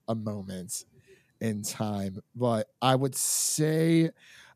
a moment in time. But I would say